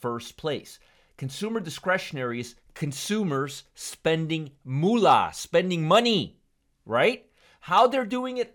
first place. Consumer discretionary is Consumers spending moolah, spending money, right? How they're doing it